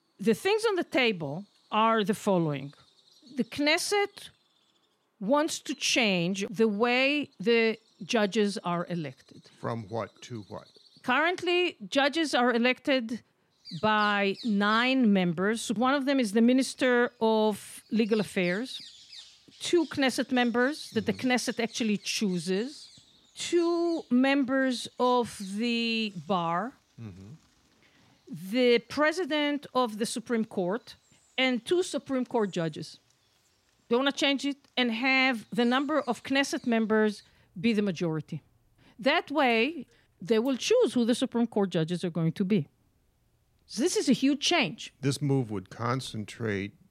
The things on the table are the following The Knesset wants to change the way the judges are elected. From what to what? Currently, judges are elected by nine members. One of them is the Minister of Legal Affairs, two Knesset members that mm-hmm. the Knesset actually chooses, two members of the bar, mm-hmm. the President of the Supreme Court, and two Supreme Court judges. Don't change it and have the number of Knesset members be the majority. That way, they will choose who the Supreme Court judges are going to be. So this is a huge change. This move would concentrate